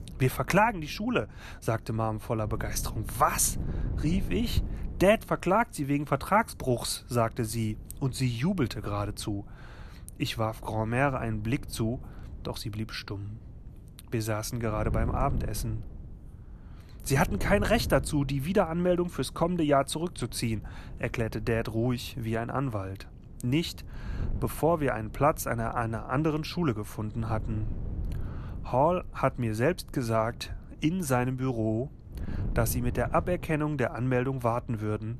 Wir verklagen die Schule, sagte Mom voller Begeisterung. Was? rief ich. Dad verklagt sie wegen Vertragsbruchs, sagte sie, und sie jubelte geradezu. Ich warf Grandmère einen Blick zu, doch sie blieb stumm. Wir saßen gerade beim Abendessen. Sie hatten kein Recht dazu, die Wiederanmeldung fürs kommende Jahr zurückzuziehen, erklärte Dad ruhig wie ein Anwalt. Nicht, bevor wir einen Platz an einer, einer anderen Schule gefunden hatten. Hall hat mir selbst gesagt in seinem Büro, dass sie mit der Aberkennung der Anmeldung warten würden,